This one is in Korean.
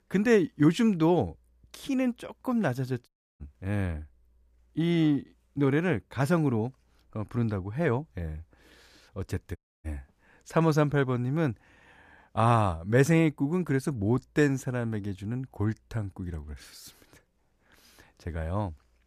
근데 요즘도 키는 조금 낮아졌지만 예. 이 노래를 가성으로 부른다고 해요. 예. 어쨌든 예. 3538번 님은 아, 매생이 국은 그래서 못된 사람에게 주는 골탕 국이라고 그랬었습니다. 제가요.